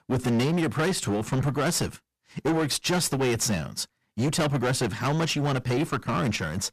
with the Name Your Price tool from Progressive. It works just the way it sounds. You tell Progressive how much you want to pay for car insurance,